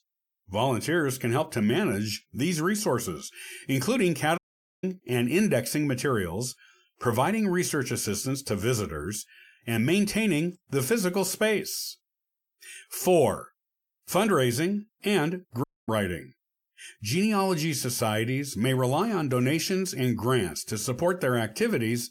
Volunteers can help to manage these resources, including cataloging and indexing materials, providing research assistance to visitors, and maintaining the physical space. Four, fundraising and grant writing. Genealogy societies may rely on donations and grants to support their activities